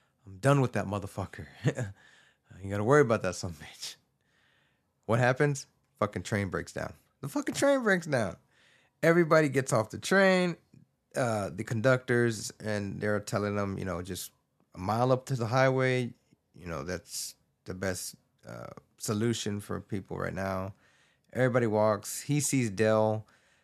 I'm done with that motherfucker. You gotta worry about that some bitch. What happens? Fucking train breaks down. The fucking train breaks down. Everybody gets off the train, uh, the conductors, and they're telling them, you know, just a mile up to the highway. You know, that's the best uh, solution for people right now. Everybody walks. He sees Dell